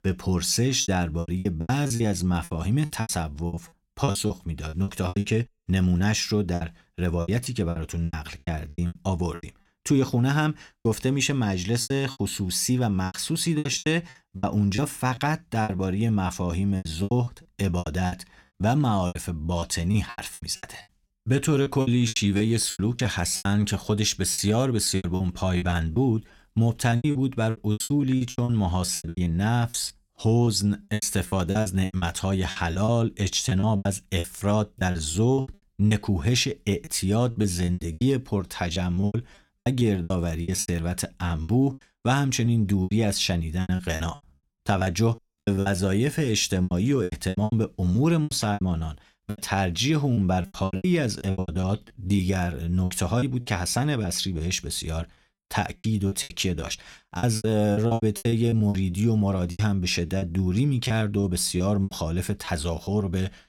به پرسش درباره بعضی از مفاهیم تصوف پاسخ میداد. نکته هایی که نمونش رو در روایتی که براتون نقل کردیم آوردیم توی خونه هم گفته میشه مجلس خصوصی و مخصوصی داشته و اونجا فقط درباره مفاهیم زهد، عبادت و معارف باطنی حرف میزده به طور کلی شیوه سلوک حسن که خودش بسیار بسیار, بسیار به اون پایبند بود مبتنی بود بر اصولی چون محاسبه نفس، حزن استفاده از نعمتهای حلال، اجتناب از افراد در زهد نکوهش اعتیاد به زندگی پرتجمل و گردآوری ثروت انبوه و همچنین دوری از شنیدن غنا توجه به وظایف اجتماعی و احتمام به امور مسلمانان و ترجیح هم بر پاره ای از عبادات دیگر نکته هایی بود که حسن بصری بهش بسیار تأکید و تکیه داشت از رابطه مریدی و مرادی هم به شدت دوری میکرد و بسیار مخالف تظاهر به